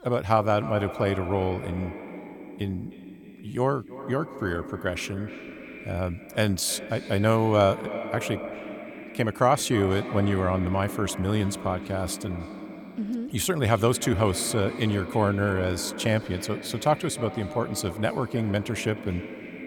about how that might have played a role in in. Your your career progression, um, and I, I know uh, I actually came across you when you were on the My First Millions podcast, and mm-hmm. you certainly have those two hosts uh, in your corner as champions. So so talk to us about the importance of networking, mentorship, and